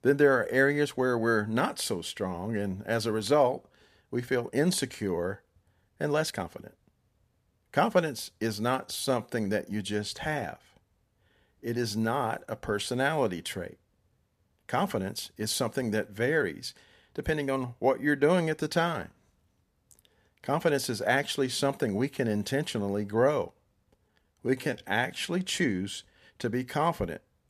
Then there are areas where we're not so strong, and as a result, we feel insecure and less confident. Confidence is not something that you just have, it is not a personality trait. Confidence is something that varies depending on what you're doing at the time. Confidence is actually something we can intentionally grow. We can actually choose to be confident